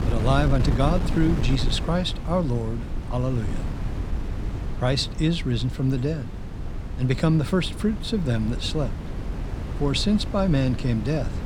but alive unto god through jesus christ our lord alleluia. christ is risen from the dead and become the first fruits of them that slept. For since by man came death,